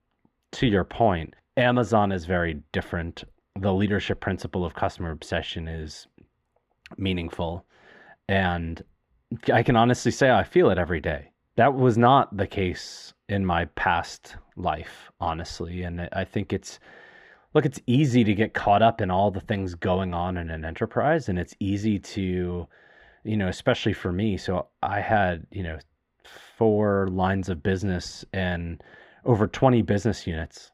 to your point, Amazon is very different. The leadership principle of customer obsession is meaningful, and I can honestly say I feel it every day. That was not the case in my past life, honestly. And I think it's, look, it's easy to get caught up in all the things going on in an enterprise. And it's easy to, you know, especially for me. So I had, you know, four lines of business and over 20 business units.